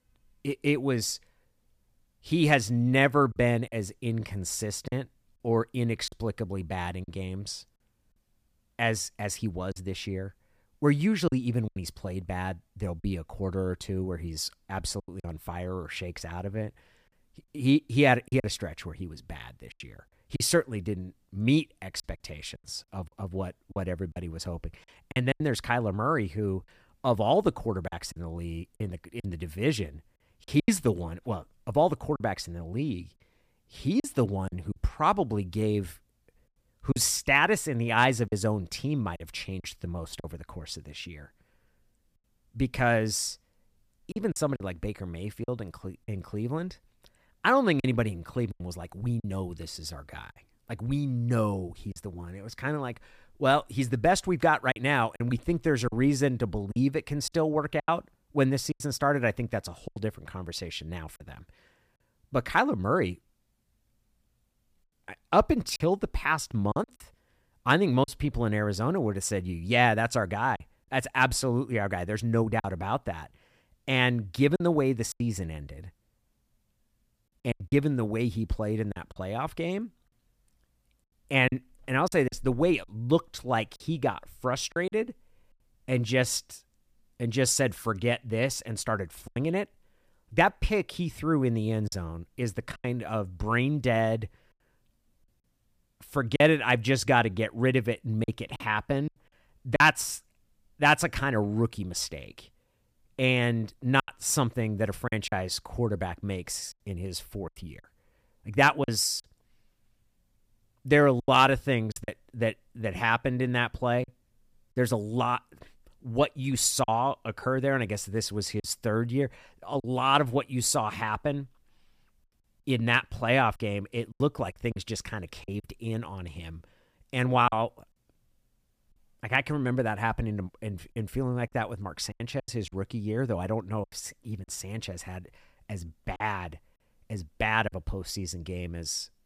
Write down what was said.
it, it was. He has never been as inconsistent or inexplicably bad in games as as he was this year. Where usually, even when he's played bad, there'll be a quarter or two where he's absolutely on fire or shakes out of it. He he had he had a stretch where he was bad this year. He certainly didn't meet expectations of of what what everybody was hoping. And then there's Kyler Murray who. Of all the quarterbacks in the league, in the, in the division, he's the one. Well, of all the quarterbacks in the league, he's the one who probably gave, whose status in the eyes of his own team might have changed the most over the course of this year. Because even somebody like Baker Mayfield in, Cle- in Cleveland, I don't think anybody in Cleveland was like, we know this is our guy. Like we know, he's the one. It was kind of like, well, he's the best we've got right now, and we think there's a reason to believe it can still work out. When this season started, I think that's a whole different conversation now for them. But Kyler Murray, up until the past month, I think most people in Arizona would have said, "You, yeah, that's our guy. That's absolutely our guy. There's no doubt about that." And given the way the season ended, and given the way he played in that playoff game. And, and I'll say this the way it looked like he got frustrated and just and just said forget this and started flinging it that pick he threw in the end zone is the kind of brain dead forget it I've just got to get rid of it and make it happen that's that's a kind of rookie mistake and not something that a franchise quarterback makes in his fourth year like that was. There are a lot of things that, that that happened in that play. There's a lot what you saw occur there, and I guess this was his third year. A lot of what you saw happen in that playoff game, it looked like things just kind of caved in on him. And while, like I can remember that happening and in, in, in feeling like that with Mark Sanchez his rookie year, though I don't know if even Sanchez had as bad as bad of a postseason game as.